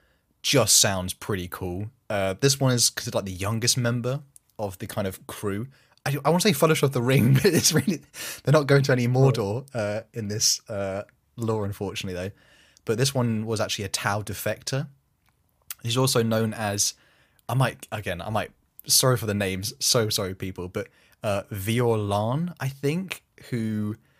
just sounds pretty cool. Uh, this one is because it's like the youngest member of the kind of crew. I, I want to say Photoshop the ring, but it's really, they're not going to any Mordor right. uh, in this uh, lore, unfortunately, though. But this one was actually a Tau defector. He's also known as, I might, again, I might, sorry for the names, so sorry, people, but uh, lan I think, who,